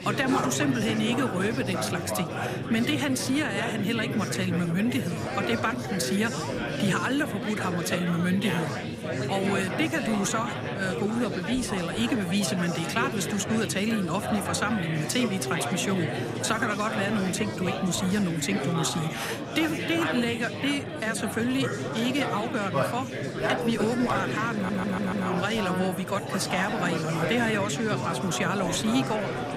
og der må du simpelthen ikke røbe den slags ting. Men det han siger, er, at han heller ikke må tale med myndigheder, og det banken siger, de har aldrig forbudt ham at tale med myndigheder. Og øh, det kan du så øh, gå ud og bevise eller ikke bevise, men det er klart, hvis du skal ud og tale i en offentlig forsamling med tv-transmission, så kan der godt være nogle ting, du ikke må sige, og nogle ting, du må sige. Det, det, lægger, det er selvfølgelig ikke afgørende for, at vi åbenbart har nogle regler, hvor vi godt kan skærpe reglerne. Og det har jeg også hørt Rasmus Jarlov sige i går.